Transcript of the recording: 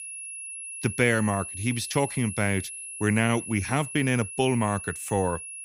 the bear market he was talking about. where now we have been in a bull market for